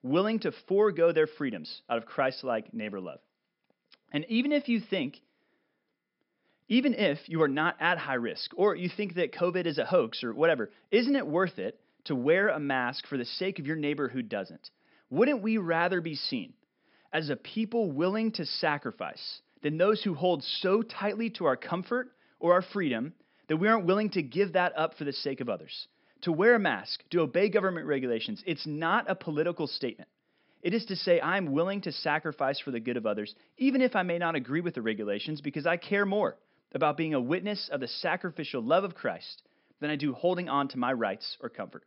willing to forego their freedoms out of Christ like neighbor love? And even if you think, even if you are not at high risk or you think that COVID is a hoax or whatever, isn't it worth it to wear a mask for the sake of your neighbor who doesn't? Wouldn't we rather be seen as a people willing to sacrifice than those who hold so tightly to our comfort or our freedom that we aren't willing to give that up for the sake of others? To wear a mask, to obey government regulations, it's not a political statement. It is to say, I'm willing to sacrifice for the good of others, even if I may not agree with the regulations because I care more. About being a witness of the sacrificial love of Christ than I do holding on to my rights or comfort.